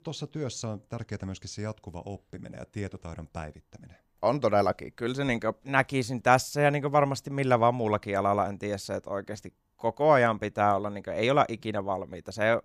tuossa työssä on tärkeää myöskin se jatkuva oppiminen ja tietotaidon päivittäminen. On todellakin. Kyllä se niin näkisin tässä ja niin varmasti millä vaan muullakin alalla en tiedä se, että oikeasti koko ajan pitää olla, niin ei olla ikinä valmiita. Se